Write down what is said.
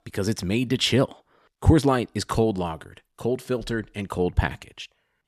because it's made to chill. Coors Light is cold lagered, cold filtered, and cold packaged.